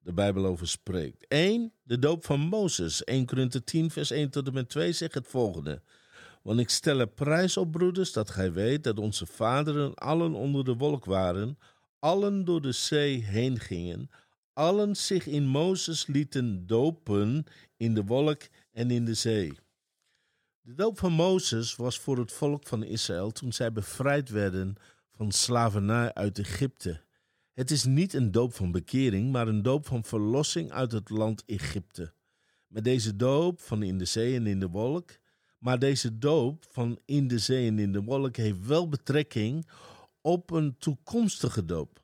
de Bijbel over spreekt. 1. De doop van Mozes. 1 Corinthe 10, vers 1 tot en met 2 zegt het volgende. Want ik stel er prijs op, broeders, dat gij weet dat onze vaderen allen onder de wolk waren, allen door de zee heen gingen, allen zich in Mozes lieten dopen in de wolk en in de zee. De doop van Mozes was voor het volk van Israël toen zij bevrijd werden. Van slavernij uit Egypte. Het is niet een doop van bekering, maar een doop van verlossing uit het land Egypte. Met deze doop van in de zee en in de wolk, maar deze doop van in de zee en in de wolk heeft wel betrekking op een toekomstige doop.